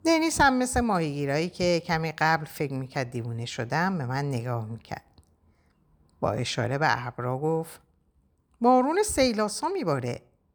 دنیس هم مثل ماهیگیرایی که کمی قبل فکر میکرد دیوونه شدم به من نگاه میکرد. با اشاره به ابرا گفت بارون سیلاسا میباره